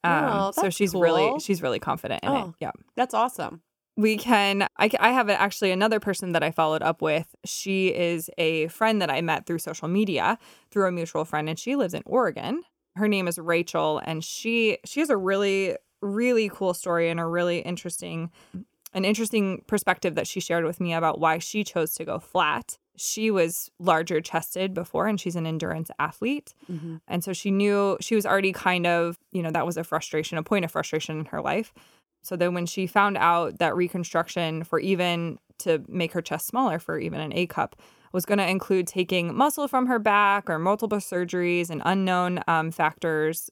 oh, that's so she's cool. really she's really confident in oh, it. Yeah. That's awesome. We can I I have actually another person that I followed up with. She is a friend that I met through social media through a mutual friend and she lives in Oregon. Her name is Rachel and she she has a really really cool story and a really interesting an interesting perspective that she shared with me about why she chose to go flat. She was larger chested before and she's an endurance athlete. Mm-hmm. And so she knew she was already kind of, you know, that was a frustration, a point of frustration in her life. So then when she found out that reconstruction for even to make her chest smaller for even an A cup was gonna include taking muscle from her back or multiple surgeries and unknown um, factors